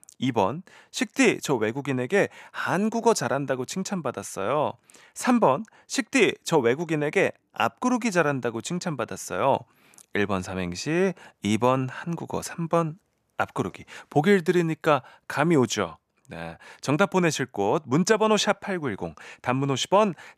2번, 식디저 외국인에게 한국어 잘한다고 칭찬받았어요. 3번, 식디저 외국인에게 앞구르기 잘한다고 칭찬받았어요. 1번, 삼행시, 2번, 한국어, 3번, 앞구르기. 보길 드리니까 감이 오죠? 네, 정답 보내실 곳 문자 번호 샵8910 단문 50원